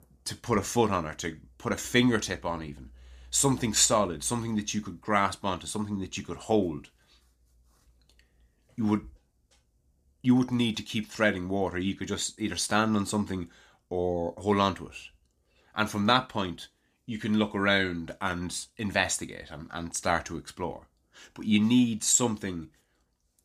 to put a foot on, or to put a fingertip on, even something solid, something that you could grasp onto, something that you could hold, you would you wouldn't need to keep threading water. You could just either stand on something or hold on to it. And from that point, you can look around and investigate and, and start to explore. But you need something